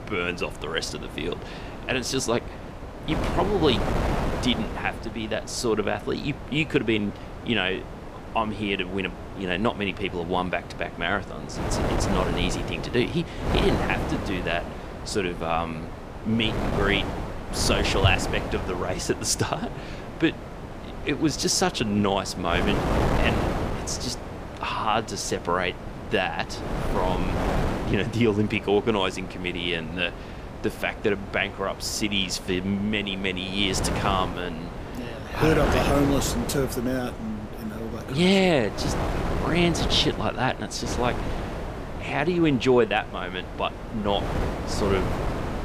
burns off the rest of the field and it's just like you probably didn't have to be that sort of athlete you you could have been you know I'm here to win a you know not many people have won back-to-back marathons it's it's not an easy thing to do. He he didn't have to do that sort of um meet and greet social aspect of the race at the start but it was just such a nice moment and it's just hard to separate that from you know the Olympic organizing committee and the the fact that it bankrupts cities for many, many years to come, and yeah, hurt up know. the homeless and turf them out, and you know all that. Kind yeah, of shit. just rancid shit like that, and it's just like, how do you enjoy that moment, but not sort of,